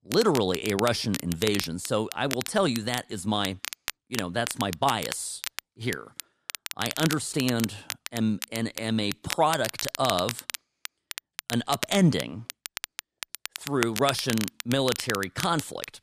literally a Russian invasion. So I will tell you that is my, you know, that's my bias here. I understand and am a product of an upending. Through Russian military conflict.